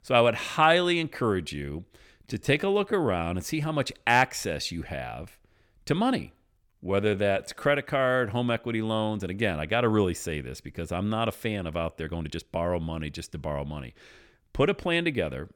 So I would highly encourage you to take a look around and see how much access you have. To money, whether that's credit card, home equity loans. And again, I gotta really say this because I'm not a fan of out there going to just borrow money just to borrow money. Put a plan together.